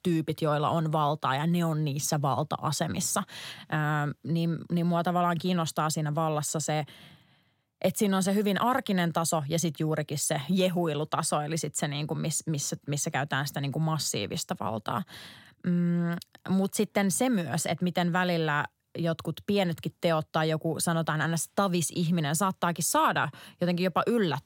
tyypit, joilla on valtaa ja ne on niissä valtaasemissa. asemissa niin, niin mua tavallaan kiinnostaa siinä vallassa se, että siinä on se hyvin arkinen taso ja sitten juurikin se jehuilutaso. Eli sitten se, niinku missä, missä käytetään sitä niinku massiivista valtaa. Mm, Mutta sitten se myös, että miten välillä jotkut pienetkin teot tai joku sanotaan ns. tavis ihminen saattaakin saada jotenkin jopa